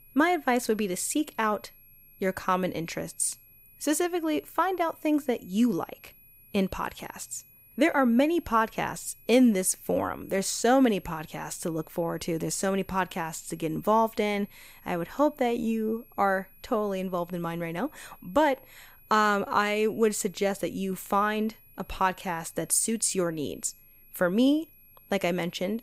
My advice would be to seek out your common interests. Specifically, find out things that you like in podcasts. There are many podcasts in this forum. There's so many podcasts to look forward to. There's so many podcasts to get involved in. I would hope that you are totally involved in mine right now, but um, I would suggest that you find. A podcast that suits your needs. For me, like I mentioned,